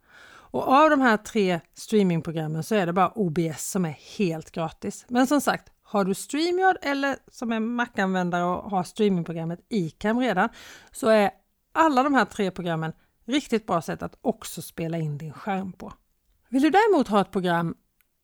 Och av de här tre streamingprogrammen så är det bara OBS som är helt gratis. Men som sagt, har du StreamYard eller som är Mac-användare och har streamingprogrammet eCam redan så är alla de här tre programmen riktigt bra sätt att också spela in din skärm på. Vill du däremot ha ett program